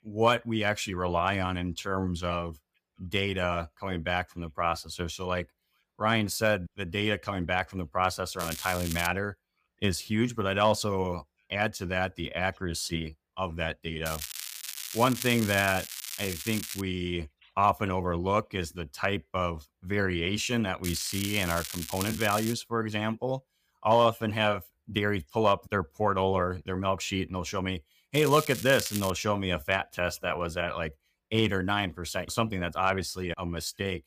what we actually rely on in terms of data coming back from the processor. So, like Ryan said, the data coming back from the processor on a tiling matter is huge, but I'd also add to that the accuracy of that data. One thing that I think we often overlook is the type of variation that we see in our component values, for example. I'll often have Dairy pull up their portal or their milk sheet, and they'll show me, "Hey, look at this, and they'll show me a fat test that was at like eight or nine percent something that's obviously a